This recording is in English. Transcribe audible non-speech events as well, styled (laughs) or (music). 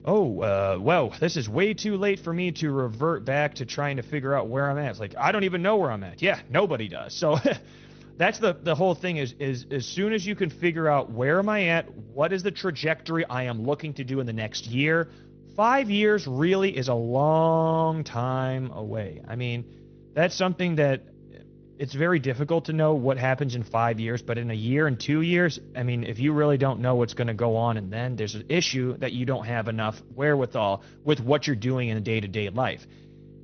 oh uh well this is way too late for me to revert back to trying to figure out where I'm at. It's like I don't even know where I'm at. Yeah, nobody does. So (laughs) That's the the whole thing is, is is as soon as you can figure out where am I at what is the trajectory I am looking to do in the next year 5 years really is a long time away I mean that's something that it's very difficult to know what happens in 5 years but in a year and 2 years I mean if you really don't know what's going to go on and then there's an issue that you don't have enough wherewithal with what you're doing in a day-to-day life